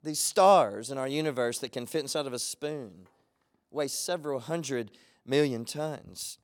These stars in our universe that can fit inside of a spoon weigh several hundred million tons.